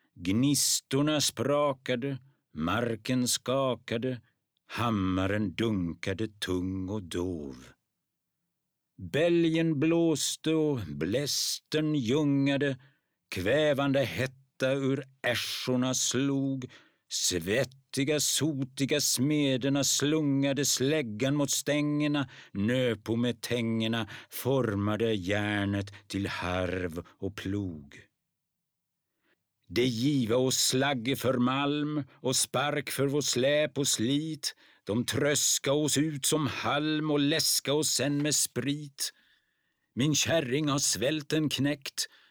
gnistorna sprakade, marken skakade, hammaren dunkade tung och dov. Bälgen blåste och blästern ljungade, kvävande hetta ur ässjorna slog, svettiga, sotiga smederna slungade släggan mot stängerna, nöpo med tängerna, formade järnet till harv och plog. De giva oss slagge för malm och spark för vår släp och slit. De tröska oss ut som halm och läska oss sen med sprit. Min kärring har svälten knäckt,